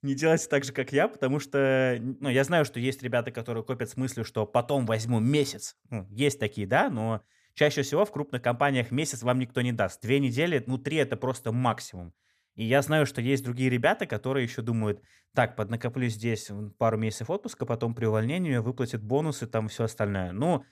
не делайте так же, как я, потому что, ну, я знаю, что есть ребята, которые копят с мыслью, что потом возьму месяц. Ну, есть такие, да, но… Чаще всего в крупных компаниях месяц вам никто не даст. Две недели, ну три это просто максимум. И я знаю, что есть другие ребята, которые еще думают, так, поднакоплю здесь пару месяцев отпуска, потом при увольнении выплатят бонусы, там все остальное. Ну,